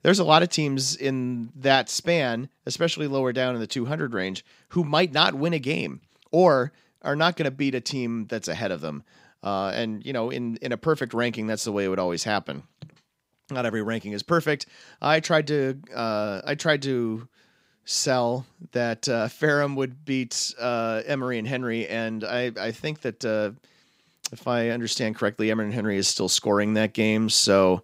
there's a lot of teams in that span especially lower down in the 200 range who might not win a game or are not going to beat a team that's ahead of them uh, and you know in in a perfect ranking that's the way it would always happen not every ranking is perfect i tried to uh, i tried to sell that uh, Ferrum would beat uh, emery and henry and i, I think that uh, if I understand correctly, Emory and Henry is still scoring that game. So